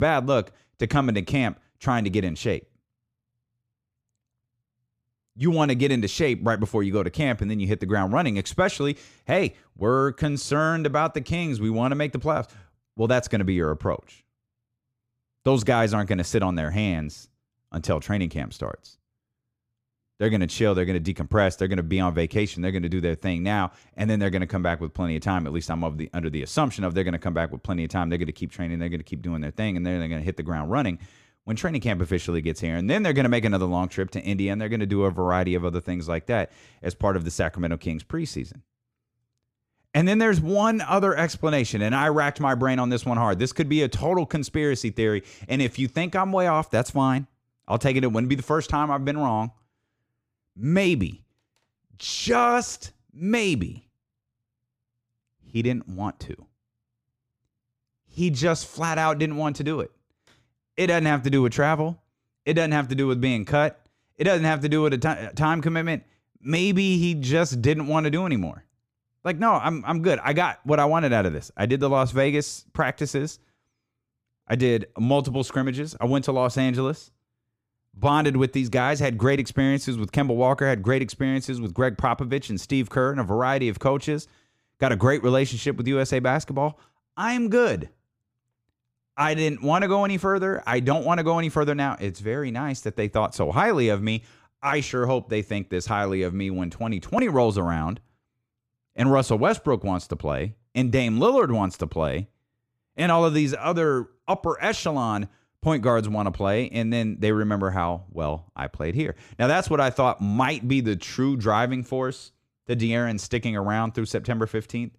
bad look to come into camp trying to get in shape. You want to get into shape right before you go to camp and then you hit the ground running, especially, hey, we're concerned about the Kings. We want to make the playoffs. Well, that's going to be your approach. Those guys aren't going to sit on their hands until training camp starts. They're going to chill. They're going to decompress. They're going to be on vacation. They're going to do their thing now. And then they're going to come back with plenty of time. At least I'm of the, under the assumption of they're going to come back with plenty of time. They're going to keep training. They're going to keep doing their thing. And then they're going to hit the ground running when training camp officially gets here. And then they're going to make another long trip to India. And they're going to do a variety of other things like that as part of the Sacramento Kings preseason. And then there's one other explanation. And I racked my brain on this one hard. This could be a total conspiracy theory. And if you think I'm way off, that's fine. I'll take it. It wouldn't be the first time I've been wrong. Maybe. Just maybe. He didn't want to. He just flat out didn't want to do it. It doesn't have to do with travel. It doesn't have to do with being cut. It doesn't have to do with a time commitment. Maybe he just didn't want to do anymore. Like, no, I'm I'm good. I got what I wanted out of this. I did the Las Vegas practices. I did multiple scrimmages. I went to Los Angeles. Bonded with these guys. Had great experiences with Kemba Walker. Had great experiences with Greg Popovich and Steve Kerr and a variety of coaches. Got a great relationship with USA Basketball. I am good. I didn't want to go any further. I don't want to go any further now. It's very nice that they thought so highly of me. I sure hope they think this highly of me when 2020 rolls around and Russell Westbrook wants to play and Dame Lillard wants to play and all of these other upper echelon Point guards want to play, and then they remember how well I played here. Now, that's what I thought might be the true driving force that De'Aaron sticking around through September fifteenth